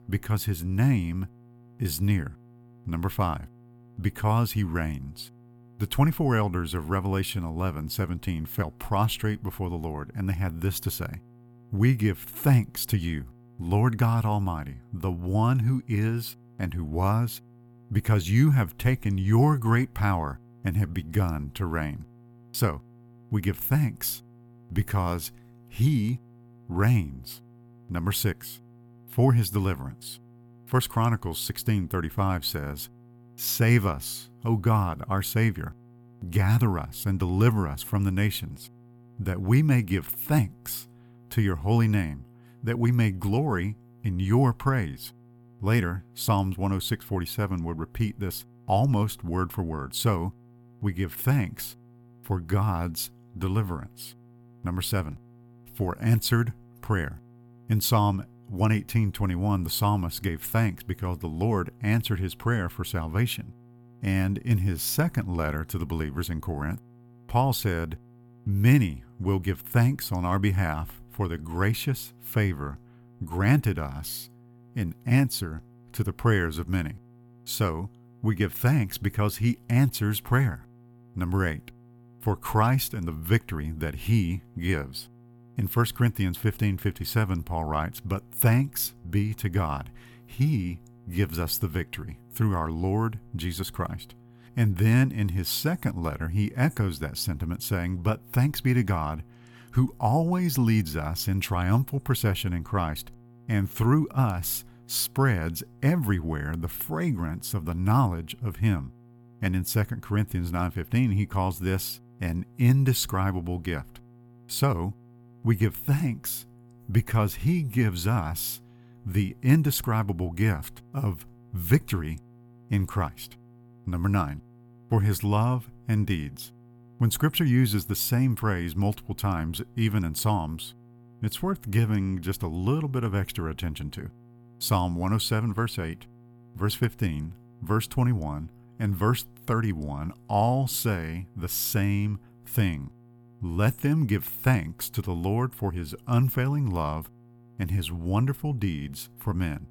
because his name is near number 5 because he reigns the 24 elders of revelation 11:17 fell prostrate before the lord and they had this to say we give thanks to you lord god almighty the one who is and who was because you have taken your great power and have begun to reign so we give thanks because he reigns number 6 for his deliverance First Chronicles 16:35 says save us o god our savior gather us and deliver us from the nations that we may give thanks to your holy name that we may glory in your praise later psalms 106:47 would repeat this almost word for word so we give thanks for god's deliverance number 7 for answered prayer in psalm one eighteen twenty one the psalmist gave thanks because the lord answered his prayer for salvation and in his second letter to the believers in corinth paul said many will give thanks on our behalf for the gracious favor granted us in answer to the prayers of many so we give thanks because he answers prayer. number eight for christ and the victory that he gives. In 1 Corinthians 15 57, Paul writes, But thanks be to God. He gives us the victory through our Lord Jesus Christ. And then in his second letter he echoes that sentiment saying, But thanks be to God, who always leads us in triumphal procession in Christ, and through us spreads everywhere the fragrance of the knowledge of Him. And in 2 Corinthians 9:15, he calls this an indescribable gift. So we give thanks because he gives us the indescribable gift of victory in Christ. Number nine, for his love and deeds. When scripture uses the same phrase multiple times, even in Psalms, it's worth giving just a little bit of extra attention to. Psalm 107, verse 8, verse 15, verse 21, and verse 31 all say the same thing. Let them give thanks to the Lord for his unfailing love and his wonderful deeds for men.